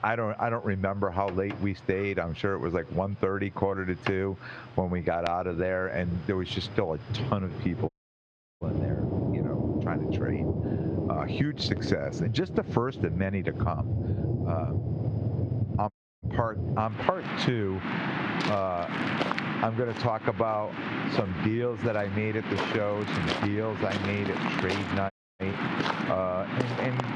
I, I don't. I don't remember how late we stayed. I'm sure it was like 1:30, quarter to two when we got out of there, and there was just still a ton of people in there, you know, trying to trade. Uh, huge success, and just the first of many to come. Um, on part, on part two, uh, I'm going to talk about some deals that I made at the show, some deals I made at trade night, uh, and and